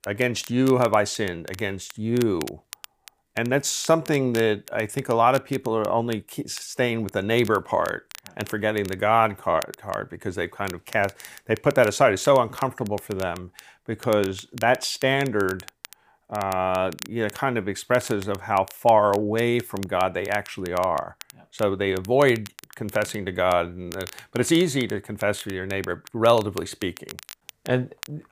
"Against you have I sinned, against you." And that's something that I think a lot of people are only staying with the neighbor part and forgetting the God part because they kind of cast, they put that aside. It's so uncomfortable for them because that standard. Uh, you know, kind of expresses of how far away from God they actually are. Yeah. So they avoid confessing to God. And, uh, but it's easy to confess to your neighbor, relatively speaking. And